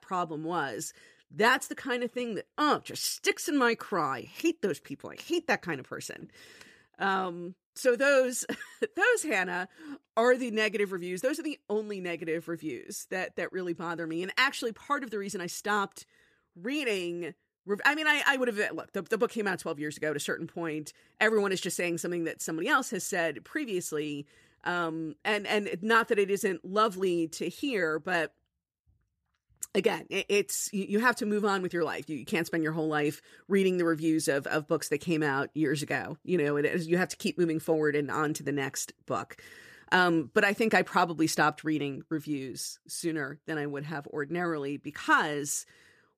problem was, that's the kind of thing that oh just sticks in my cry. hate those people. I hate that kind of person. Um so those those hannah are the negative reviews those are the only negative reviews that that really bother me and actually part of the reason i stopped reading i mean i, I would have looked the, the book came out 12 years ago at a certain point everyone is just saying something that somebody else has said previously um, and and not that it isn't lovely to hear but Again, it's you have to move on with your life. You can't spend your whole life reading the reviews of of books that came out years ago. You know, and you have to keep moving forward and on to the next book. Um, But I think I probably stopped reading reviews sooner than I would have ordinarily because